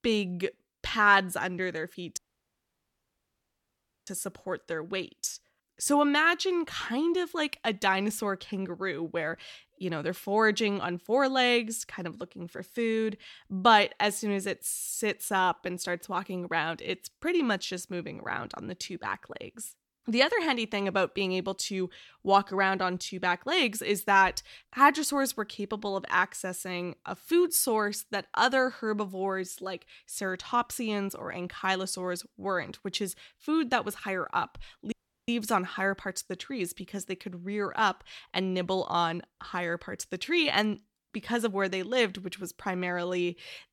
big pads under their feet to support their weight. So imagine kind of like a dinosaur kangaroo where, you know, they're foraging on four legs, kind of looking for food, but as soon as it sits up and starts walking around, it's pretty much just moving around on the two back legs. The other handy thing about being able to walk around on two back legs is that hadrosaurs were capable of accessing a food source that other herbivores like ceratopsians or ankylosaurs weren't, which is food that was higher up, leaves on higher parts of the trees, because they could rear up and nibble on higher parts of the tree. And because of where they lived, which was primarily